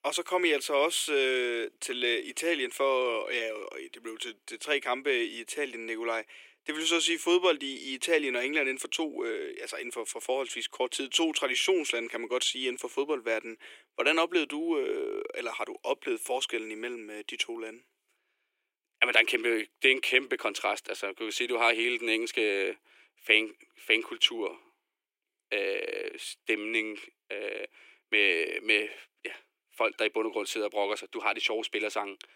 Og så kom I altså også øh, til Italien for, ja, det blev jo til, til tre kampe i Italien, Nikolaj. Det vil så sige fodbold i, i Italien og England inden for to, øh, altså inden for, for forholdsvis kort tid, to traditionslande, kan man godt sige, inden for fodboldverdenen. Hvordan oplevede du, øh, eller har du oplevet forskellen imellem de to lande? Jamen, der er en kæmpe, det er en kæmpe kontrast. Altså, kan du sige, du har hele den engelske uh, fankulturstemning uh, uh, med, med ja, folk, der i bund og grund sidder og brokker sig. Du har de sjove spillersange,